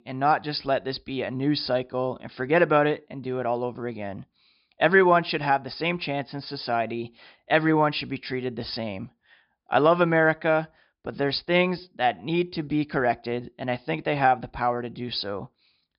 and not just let this be a news cycle and forget about it and do it all over again. Everyone should have the same chance in society. Everyone should be treated the same. I love America, but there's things that need to be corrected, and I think they have the power to do so.